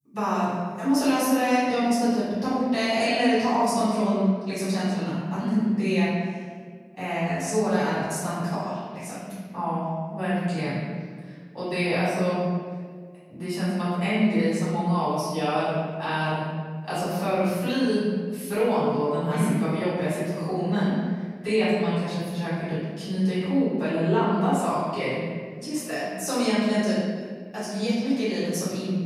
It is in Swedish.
bara, jag måste lösa det, jag måste typ ta bort det eller ta avstånd från liksom känslorna. Att mm. det eh, svåra är att stanna kvar. Liksom. Ja, verkligen. Och det, alltså, det känns som att en grej som många av oss gör är, alltså för att fly från då den här situa- mm. jobbiga situationen det är att man kanske försöker typ knyta ihop eller landa saker. Just det, som egentligen typ... Alltså det är jättemycket i livet som